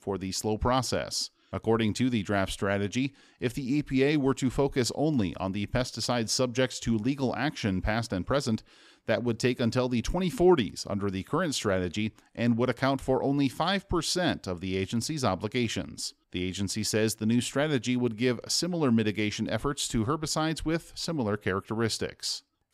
for the slow process. According to the draft strategy, if the EPA were to focus only on the pesticides subjects to legal action past and present, that would take until the 2040s under the current strategy and would account for only 5% of the agency's obligations. The agency says the new strategy would give similar mitigation efforts to herbicides with similar characteristics.